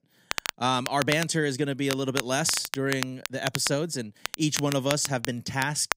Um, our banter is going to be a little bit less during the episodes, and each one of us have been